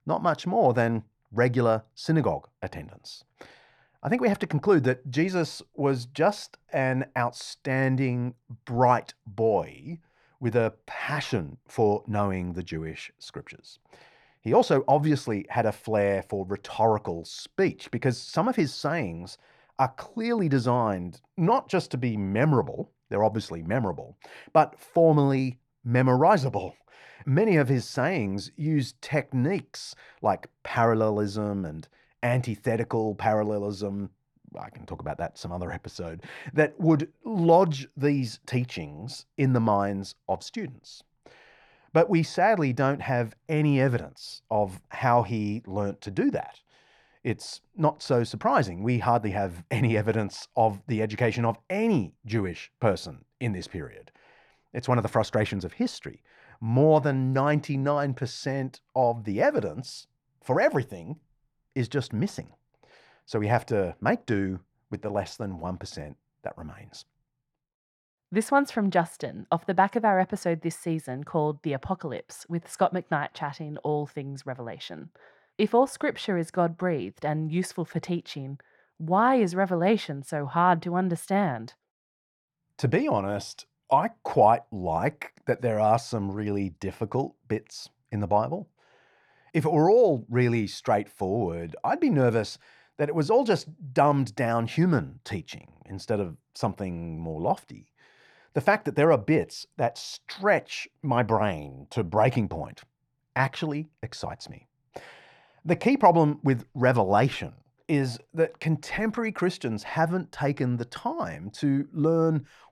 not much more than regular synagogue attendance. I think we have to conclude that Jesus was just an outstanding, bright boy with a passion for knowing the Jewish scriptures. He also obviously had a flair for rhetorical speech because some of his sayings are clearly designed not just to be memorable, they're obviously memorable, but formally. Memorizable. Many of his sayings use techniques like parallelism and antithetical parallelism. I can talk about that some other episode. That would lodge these teachings in the minds of students. But we sadly don't have any evidence of how he learnt to do that. It's not so surprising. We hardly have any evidence of the education of any Jewish person in this period. It's one of the frustrations of history. More than 99% of the evidence for everything is just missing. So we have to make do with the less than 1% that remains. This one's from Justin, off the back of our episode this season called The Apocalypse, with Scott McKnight chatting all things revelation. If all scripture is God breathed and useful for teaching, why is revelation so hard to understand? To be honest, I quite like that there are some really difficult bits in the Bible. If it were all really straightforward, I'd be nervous that it was all just dumbed down human teaching instead of something more lofty. The fact that there are bits that stretch my brain to breaking point actually excites me. The key problem with revelation. Is that contemporary Christians haven't taken the time to learn